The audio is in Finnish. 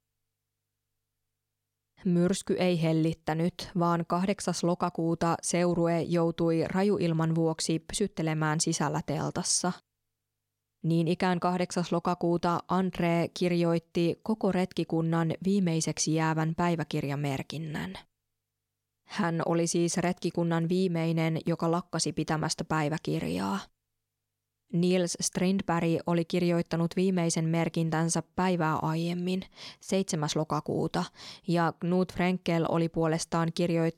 Myrsky ei hellittänyt, vaan 8. lokakuuta seurue joutui rajuilman vuoksi pysyttelemään sisällä teltassa. Niin ikään 8. lokakuuta Andre kirjoitti koko retkikunnan viimeiseksi jäävän päiväkirjamerkinnän. Hän oli siis retkikunnan viimeinen, joka lakkasi pitämästä päiväkirjaa. Niels Strindberg oli kirjoittanut viimeisen merkintänsä päivää aiemmin, 7. lokakuuta, ja Knut Frenkel oli puolestaan